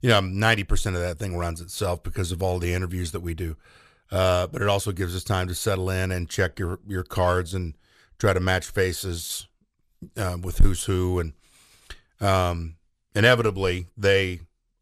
you know, 90% of that thing runs itself because of all the interviews that we do. Uh, but it also gives us time to settle in and check your, your cards and try to match faces uh, with who's who. And um, inevitably, they